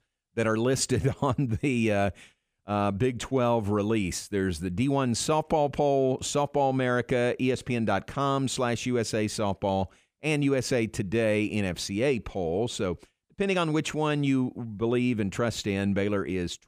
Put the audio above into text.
That are listed on the uh, uh, Big Twelve release. There's the D1 softball poll, Softball America, ESPN.com/slash/USA softball, and USA Today NFCA poll. So, depending on which one you believe and trust in, Baylor is